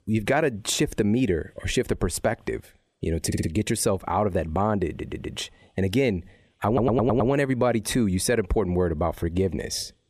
you've got to shift the meter or shift the perspective, you know, to get yourself out of that bondage. And again, i want everybody to you said an important word about forgiveness